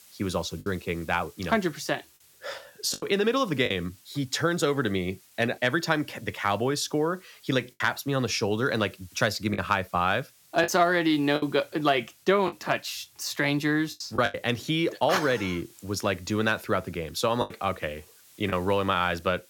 He was also drinking that, you know. 100% so in the middle of the game, he turns over to me, and every time ca- the Cowboys score, he like taps me on the shoulder and like tries to give me a high five. It's already no, go- like don't touch strangers, right? And he already was like doing that throughout the game. So I'm like, okay, you know, rolling my eyes, but